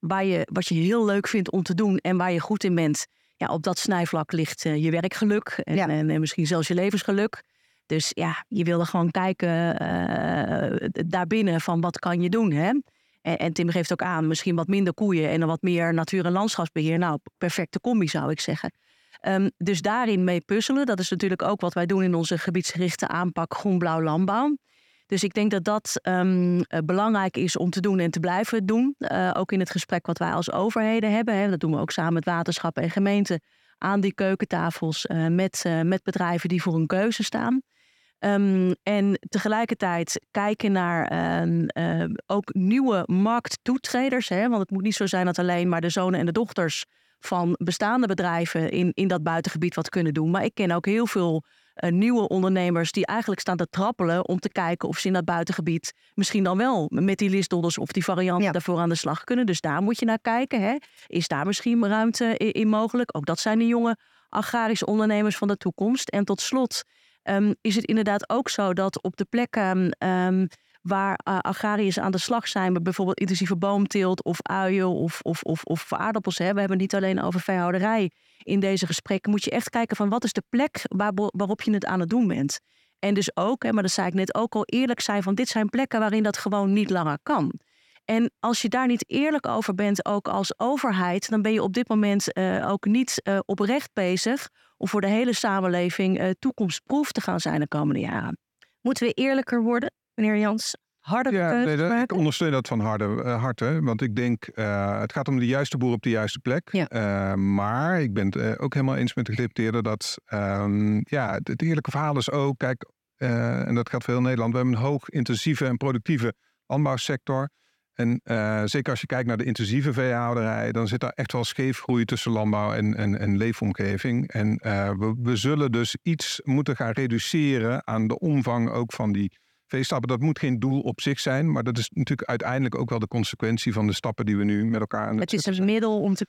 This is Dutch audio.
waar je, wat je heel leuk vindt om te doen en waar je goed in bent, ja, op dat snijvlak ligt uh, je werkgeluk. En, ja. en, en misschien zelfs je levensgeluk. Dus ja, je wil er gewoon kijken uh, daarbinnen van wat kan je doen. Hè? En, en Tim geeft ook aan, misschien wat minder koeien en een wat meer natuur- en landschapsbeheer. Nou, perfecte combi zou ik zeggen. Um, dus daarin mee puzzelen dat is natuurlijk ook wat wij doen in onze gebiedsgerichte aanpak groenblauw landbouw. Dus ik denk dat dat um, belangrijk is om te doen en te blijven doen, uh, ook in het gesprek wat wij als overheden hebben. Hè. Dat doen we ook samen met waterschappen en gemeenten aan die keukentafels uh, met uh, met bedrijven die voor een keuze staan. Um, en tegelijkertijd kijken naar uh, uh, ook nieuwe markttoetreders, hè. want het moet niet zo zijn dat alleen maar de zonen en de dochters van bestaande bedrijven in, in dat buitengebied wat kunnen doen. Maar ik ken ook heel veel uh, nieuwe ondernemers die eigenlijk staan te trappelen. om te kijken of ze in dat buitengebied. misschien dan wel met die listdodders of die varianten ja. daarvoor aan de slag kunnen. Dus daar moet je naar kijken. Hè? Is daar misschien ruimte in, in mogelijk? Ook dat zijn de jonge agrarische ondernemers van de toekomst. En tot slot. Um, is het inderdaad ook zo dat op de plekken. Um, um, waar uh, agrariërs aan de slag zijn met bijvoorbeeld intensieve boomteelt of uien of, of, of, of aardappels. Hè? We hebben het niet alleen over veehouderij in deze gesprekken. Moet je echt kijken van wat is de plek waar, waarop je het aan het doen bent. En dus ook, hè, maar dat zei ik net ook al eerlijk zijn, van dit zijn plekken waarin dat gewoon niet langer kan. En als je daar niet eerlijk over bent, ook als overheid, dan ben je op dit moment uh, ook niet uh, oprecht bezig om voor de hele samenleving uh, toekomstproef te gaan zijn de komende jaren. Moeten we eerlijker worden? Meneer Jans, harder. Ja, nee, ik ondersteun dat van harte. Harde, want ik denk, uh, het gaat om de juiste boer op de juiste plek. Ja. Uh, maar ik ben het uh, ook helemaal eens met de gedeputeerde dat uh, ja, het heerlijke verhaal is ook. Kijk, uh, en dat gaat voor heel Nederland. We hebben een hoog intensieve en productieve landbouwsector. En uh, zeker als je kijkt naar de intensieve veehouderij, dan zit daar echt wel scheef groei tussen landbouw en, en, en leefomgeving. En uh, we, we zullen dus iets moeten gaan reduceren aan de omvang ook van die. Dat moet geen doel op zich zijn, maar dat is natuurlijk uiteindelijk ook wel de consequentie van de stappen die we nu met elkaar... Het, het is een middel om te